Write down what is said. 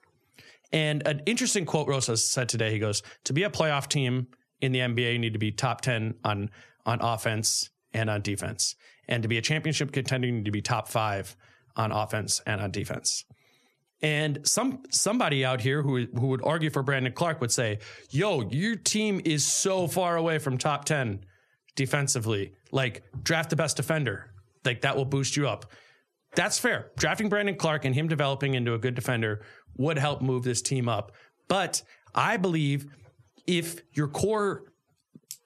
And an interesting quote Rosa said today, he goes to be a playoff team. In the NBA, you need to be top 10 on on offense and on defense. And to be a championship contender, you need to be top five on offense and on defense. And some somebody out here who, who would argue for Brandon Clark would say, Yo, your team is so far away from top 10 defensively. Like, draft the best defender. Like that will boost you up. That's fair. Drafting Brandon Clark and him developing into a good defender would help move this team up. But I believe if your core